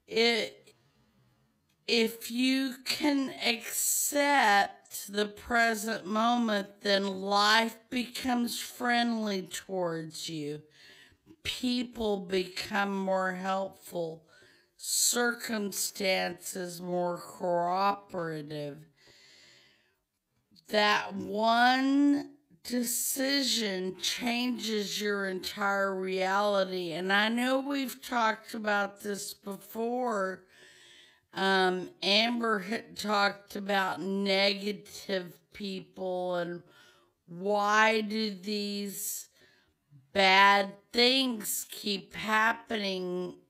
it if you can accept the present moment, then life becomes friendly towards you. People become more helpful, circumstances more cooperative. That one decision changes your entire reality. and I know we've talked about this before. Um, Amber had talked about negative people and why do these bad things keep happening